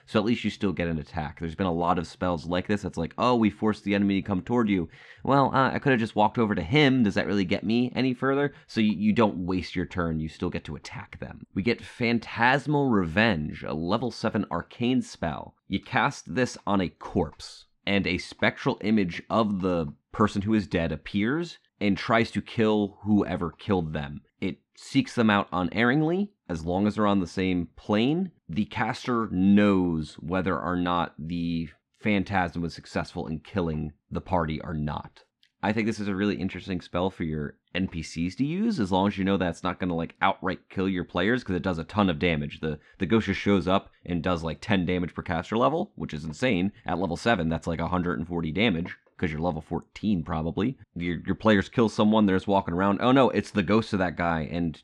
So at least you still get an attack. There's been a lot of spells like this. It's like, oh, we forced the enemy to come toward you. Well, uh, I could have just walked over to him. Does that really get me any further? So y- you don't waste your turn. You still get to attack them. We get Phantasmal Revenge, a level seven arcane spell. You cast this on a corpse and a spectral image of the person who is dead appears and tries to kill whoever killed them. It seeks them out unerringly, as long as they're on the same plane, the caster knows whether or not the phantasm was successful in killing the party or not. I think this is a really interesting spell for your NPCs to use, as long as you know that's not gonna like outright kill your players, because it does a ton of damage. The the Gosha shows up and does like 10 damage per caster level, which is insane. At level 7, that's like 140 damage. Because you're level 14, probably. Your, your players kill someone, they're just walking around. Oh no, it's the ghost of that guy, and